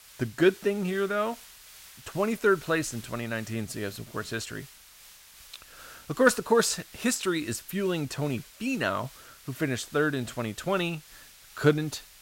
The good thing here, though, 23rd place in 2019, so you have some course history. Of course, the course history is fueling Tony Fino, who finished third in 2020, couldn't